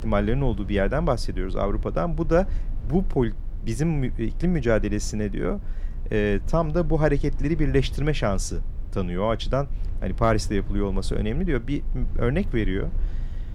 olduğu bir yerden bahsediyoruz Avrupa'dan. Bu da bu politi- bizim iklim mücadelesine diyor e, tam da bu hareketleri birleştirme şansı tanıyor o açıdan. Hani Paris'te yapılıyor olması önemli diyor. Bir örnek veriyor.